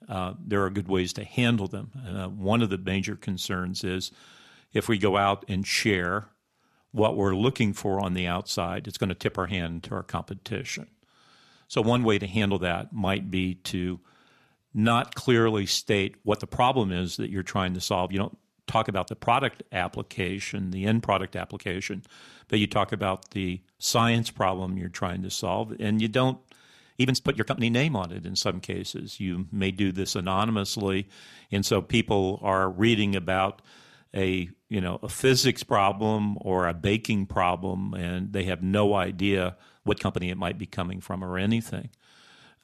there are good ways to handle them uh, one of the major concerns is if we go out and share what we're looking for on the outside, it's going to tip our hand to our competition. So, one way to handle that might be to not clearly state what the problem is that you're trying to solve. You don't talk about the product application, the end product application, but you talk about the science problem you're trying to solve. And you don't even put your company name on it in some cases. You may do this anonymously. And so, people are reading about a, you know a physics problem or a baking problem and they have no idea what company it might be coming from or anything